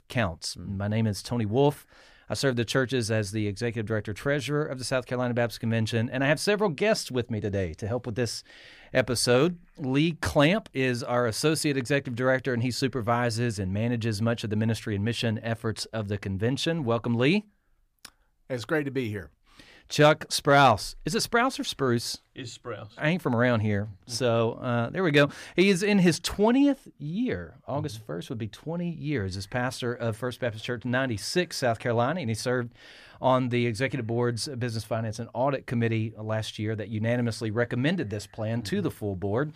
counts. My name is Tony Wolf i serve the churches as the executive director treasurer of the south carolina baptist convention and i have several guests with me today to help with this episode lee clamp is our associate executive director and he supervises and manages much of the ministry and mission efforts of the convention welcome lee it's great to be here chuck sprouse is it sprouse or spruce is Sprouse. I ain't from around here. So uh, there we go. He is in his 20th year. August 1st would be 20 years as pastor of First Baptist Church in 96 South Carolina. And he served on the Executive Board's Business Finance and Audit Committee last year that unanimously recommended this plan to the full board.